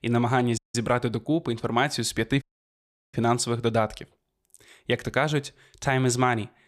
і намагання зібрати докупи інформацію з п'яти фінансових додатків. Як то кажуть, time is money»,